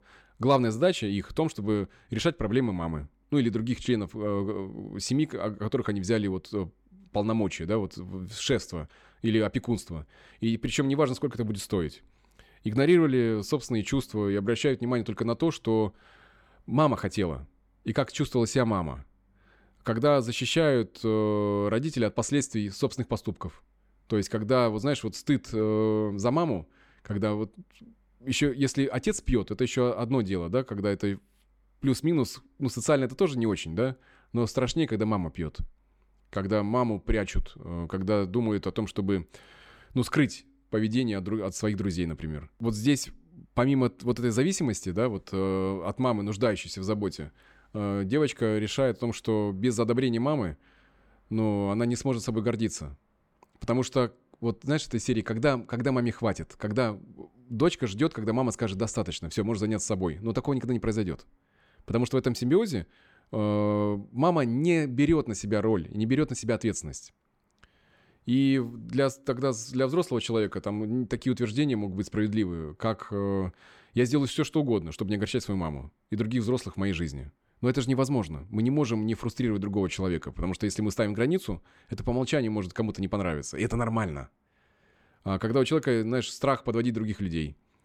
главная задача их в том, чтобы решать проблемы мамы. Ну, или других членов семьи, которых они взяли вот полномочия, да, вот шествство или опекунство, и причем неважно, сколько это будет стоить. Игнорировали собственные чувства и обращают внимание только на то, что мама хотела и как чувствовала себя мама. Когда защищают э, родителей от последствий собственных поступков, то есть когда, вот знаешь, вот стыд э, за маму, когда вот еще если отец пьет, это еще одно дело, да, когда это плюс минус, ну социально это тоже не очень, да, но страшнее, когда мама пьет. Когда маму прячут, когда думают о том, чтобы ну скрыть поведение от, других, от своих друзей, например. Вот здесь помимо вот этой зависимости, да, вот от мамы нуждающейся в заботе, девочка решает о том, что без одобрения мамы, ну, она не сможет собой гордиться, потому что вот знаешь в этой серии, когда когда маме хватит, когда дочка ждет, когда мама скажет достаточно, все, можешь заняться собой, но такого никогда не произойдет, потому что в этом симбиозе. Мама не берет на себя роль, не берет на себя ответственность. И для тогда для взрослого человека там такие утверждения могут быть справедливы, как я сделаю все что угодно, чтобы не огорчать свою маму и других взрослых в моей жизни. Но это же невозможно. Мы не можем не фрустрировать другого человека, потому что если мы ставим границу, это по умолчанию может кому-то не понравиться, и это нормально. А когда у человека, знаешь, страх подводить других людей.